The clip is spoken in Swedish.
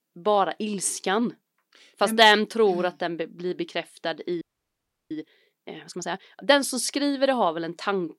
bara ilskan, fast mm. den tror att den be, blir bekräftad i Eh, vad ska man säga, den som skriver det har väl en